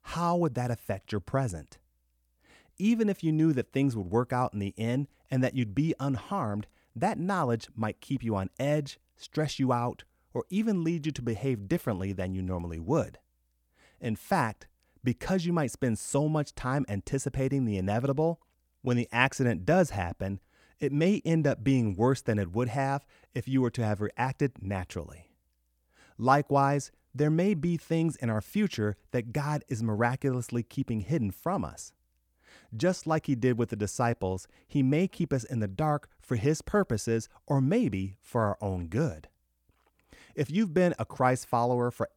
How would that affect your present? Even if you knew that things would work out in the end and that you'd be unharmed, that knowledge might keep you on edge, stress you out, or even lead you to behave differently than you normally would. In fact, because you might spend so much time anticipating the inevitable, when the accident does happen, it may end up being worse than it would have if you were to have reacted naturally. Likewise, there may be things in our future that God is miraculously keeping hidden from us. Just like He did with the disciples, He may keep us in the dark for His purposes or maybe for our own good. If you've been a Christ follower for